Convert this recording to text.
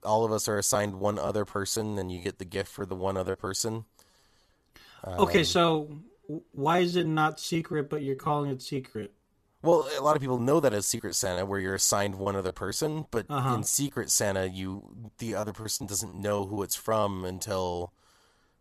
All of us are assigned one other person and you get the gift for the one other person. Um, okay, so why is it not secret but you're calling it secret? Well, a lot of people know that as Secret Santa, where you are assigned one other person, but uh-huh. in Secret Santa, you the other person doesn't know who it's from until